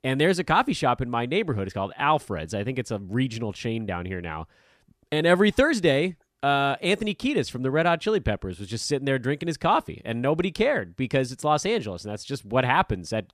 and there's a coffee shop in my neighborhood it's called alfred's i think it's a regional chain down here now and every thursday uh, Anthony Kiedis from the Red Hot Chili Peppers was just sitting there drinking his coffee and nobody cared because it's Los Angeles and that's just what happens at